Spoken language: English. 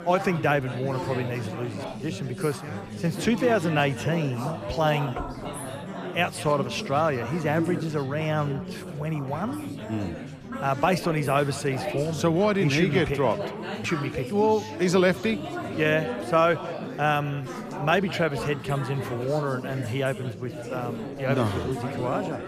I think David Warner probably needs to lose his position because since 2018, playing. Outside of Australia, his average is around twenty-one, mm. uh, based on his overseas form. So why didn't he, he get dropped? He shouldn't be picked. Well, he's a lefty. Yeah. So um, maybe Travis Head comes in for Warner, and, and he opens with um, he opens no. with Wizzy Kawaja.